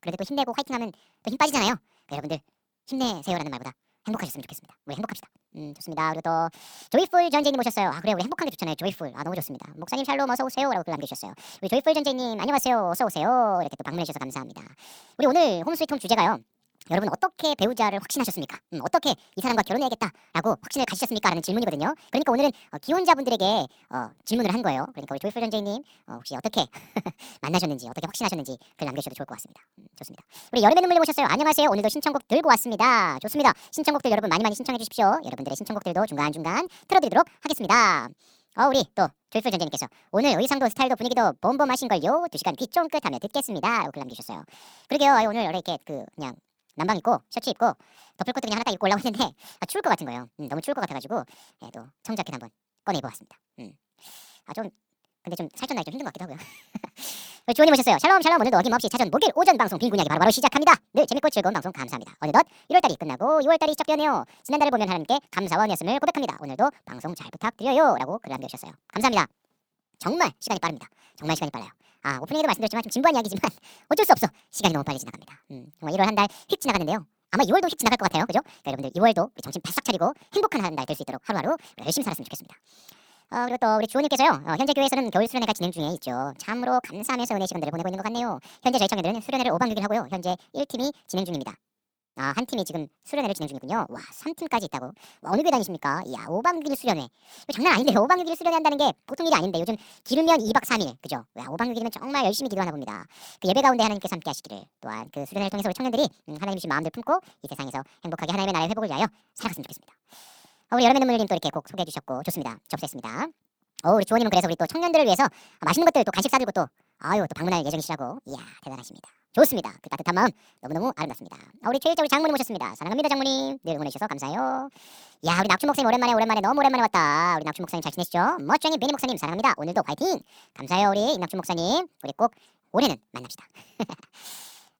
그런데 또 힘내고 화이팅 하면 또힘 빠지잖아요. 그래, 여러분들. 힘내세요라는 말보다 행복하셨으면 좋겠습니다 우리 행복합시다 음 좋습니다 그리고 또 조이풀 전제인님 오셨어요 아 그래요 우리 행복한 게 좋잖아요 조이풀 아 너무 좋습니다 목사님 샬롬 어서 오세요라고 글 남겨주셨어요 우리 조이풀 전제인님 안녕하세요 어서 오세요 이렇게 또 방문해 주셔서 감사합니다 우리 오늘 홈스위트홈 주제가요 여러분 어떻게 배우자를 확신하셨습니까 음, 어떻게 이 사람과 결혼해야겠다 라고 확신을 가지셨습니까? 라는 질문이거든요 그러니까 오늘은 어 기혼자분들에게 어 질문을 한 거예요 그러니까 우리 조이풀전제인님 어 혹시 어떻게 만나셨는지 어떻게 확신하셨는지 글 남겨주셔도 좋을 것 같습니다 좋습니다 우리 여름의 눈물님 오셨어요 안녕하세요 오늘도 신청곡 들고 왔습니다 좋습니다 신청곡들 여러분 많이 많이 신청해 주십시오 여러분들의 신청곡들도 중간중간 틀어드리도록 하겠습니다 어 우리 또졸풀전제님께서 오늘 의상도 스타일도 분위기도 봄봄하신 걸요 2 시간 귀 쫑긋하며 듣겠습니다라고 글 남기셨어요. 그러게요 오늘 이렇게 그 그냥 남방 입고 셔츠 입고 더플 코트 그냥 하나 딱 입고 올라고 했는데 아 추울 것 같은 거예요. 음, 너무 추울 것 같아가지고 네, 또 청자켓 한번 꺼내 입어봤습니다. 음아좀 근데 좀 살쪘나기 좀 힘든 것 같기도 하고요. 우리 주원님 오셨어요. 샬롬 샬롬 오늘도 어김없이 자전 목요일 오전 방송 빈군약기 바로바로 시작합니다. 늘 재밌고 즐거운 방송 감사합니다. 어느덧 1월달이 끝나고 2월달이 시작되었네요. 지난달을 보면 하나님께 감사와은혜였음을 고백합니다. 오늘도 방송 잘 부탁드려요라고 글을 남겨주셨어요. 감사합니다. 정말 시간이 빠릅니다. 정말 시간이 빨라요. 아, 오프닝에도 말씀드렸지만, 좀 진부한 이야기지만, 어쩔 수 없어. 시간이 너무 빨리 지나갑니다. 음, 정말 1월 한달휙 지나갔는데요. 아마 2월도 휙 지나갈 것 같아요. 그죠? 그러니까 여러분들, 2월도 우리 정신 바싹 차리고 행복한 한달될수 있도록 하루하루 우리가 열심히 살았으면 좋겠습니다. 어, 그리고 또, 우리 주원님께서요 어, 현재 교회에서는 겨울 수련회가 진행 중에 있죠. 참으로 감사하면서 은혜 시간들을 보내고 있는 것 같네요. 현재 저희 청년들은 수련회를 5박 6일 하고요. 현재 1팀이 진행 중입니다. 아, 한 팀이 지금 수련회를 진행 중이군요. 와, 3팀까지 있다고. 어느 교회 다니십니까? 야 5박 6일 수련회. 이거 장난 아닌데요. 5박 6일 수련회 한다는 게 보통 일이 아닌데, 요즘 기 길면 2박 3일. 그죠? 와, 오방육이면 정말 열심히 기도하나 봅니다. 그 예배 가운데 하나님께서 함께 하시기를 또한 그 수련회를 통해서 우리 청년들이 음, 하나님이 주신 마음들 품고 이 세상에서 행복하게 하나님의 나라의 회복을 위하여 살아갔으면 좋겠습니다. 어, 우리 여름의 눈물님 또 이렇게 곡 소개해 주셨고 좋습니다. 접수했습니다. 오, 우리 주원님은 그래서 우리 또 청년들을 위해서 맛있는 것들 또 간식 싸들고 또 아유, 또 방문할 예정이시라고 이야, 대단하십니다. 좋습니다. 그 따뜻한 마음, 너무너무 아름답습니다. 우리 최일자 우리 장모님 모셨습니다. 사랑합니다, 장모님. 늘 응원해주셔서 감사해요. 이야, 우리 낙춘 목사님 오랜만에, 오랜만에, 너무 오랜만에 왔다. 우리 낙춘 목사님 잘 지내시죠? 멋쟁이 비니 목사님, 사랑합니다. 오늘도 화이팅! 감사해요, 우리 낙춘 목사님. 우리 꼭 올해는 만납시다.